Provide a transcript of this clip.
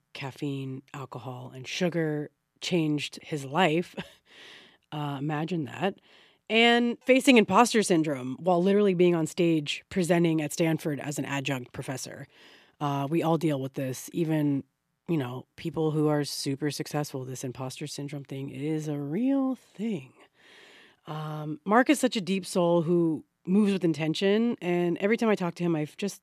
caffeine, alcohol, and sugar changed his life. Uh, imagine that. And facing imposter syndrome while literally being on stage presenting at Stanford as an adjunct professor. Uh, we all deal with this, even, you know, people who are super successful. This imposter syndrome thing is a real thing. Um, Mark is such a deep soul who moves with intention. And every time I talk to him, I've just,